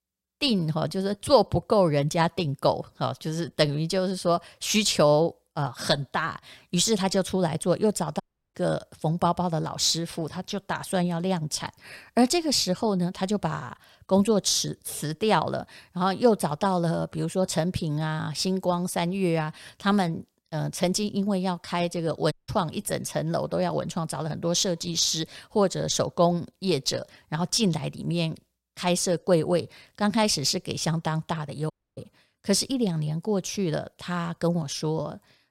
订哈、哦，就是做不够人家订购哈、哦，就是等于就是说需求呃很大，于是他就出来做，又找到个缝包包的老师傅，他就打算要量产，而这个时候呢，他就把工作辞辞掉了，然后又找到了比如说陈平啊、星光三月啊，他们。嗯、呃，曾经因为要开这个文创，一整层楼都要文创，找了很多设计师或者手工业者，然后进来里面开设柜位。刚开始是给相当大的优惠，可是，一两年过去了，他跟我说